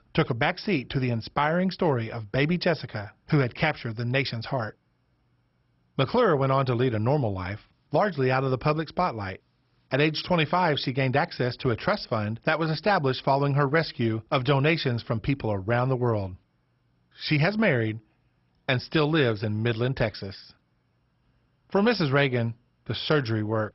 took a back seat to the inspiring story of baby Jessica, who had captured the nation's heart. McClure went on to lead a normal life, largely out of the public spotlight. At age 25, she gained access to a trust fund that was established following her rescue of donations from people around the world. She has married and still lives in Midland, Texas. For Mrs. Reagan, the surgery work.